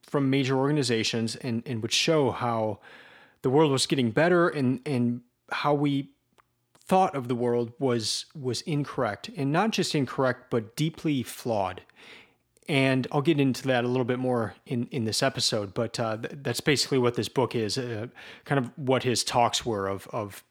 from major organizations and and would show how the world was getting better and and how we thought of the world was was incorrect and not just incorrect but deeply flawed. And I'll get into that a little bit more in, in this episode, but uh, th- that's basically what this book is uh, kind of what his talks were of, of